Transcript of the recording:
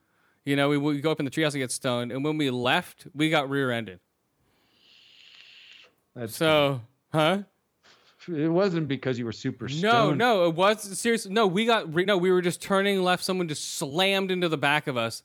you know we go up in the tree house and get stoned and when we left we got rear-ended That's so funny. huh it wasn't because you were super stoned no no it wasn't seriously no we got re- no we were just turning left someone just slammed into the back of us